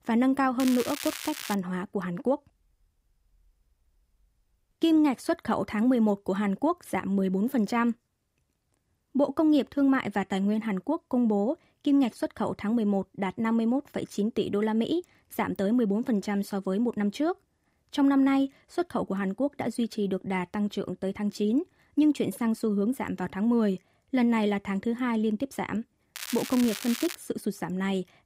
và nâng cao hơn nữa cốt cách văn hóa của Hàn Quốc. Kim ngạch xuất khẩu tháng 11 của Hàn Quốc giảm 14%. Bộ Công nghiệp, Thương mại và Tài nguyên Hàn Quốc công bố Kim ngạch xuất khẩu tháng 11 đạt 51,9 tỷ đô la Mỹ, giảm tới 14% so với một năm trước. Trong năm nay, xuất khẩu của Hàn Quốc đã duy trì được đà tăng trưởng tới tháng 9, nhưng chuyển sang xu hướng giảm vào tháng 10, lần này là tháng thứ hai liên tiếp giảm. Bộ công nghiệp phân tích sự sụt giảm này